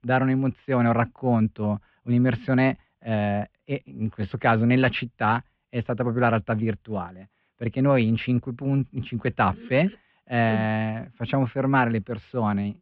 dare un'emozione, un racconto, un'immersione, eh, e in questo caso nella città, è stata proprio la realtà virtuale. Perché noi in cinque, punt- in cinque tappe eh, facciamo fermare le persone